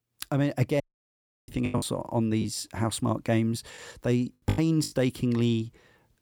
i mean, again, everything else on these house Smart games, they painstakingly uh,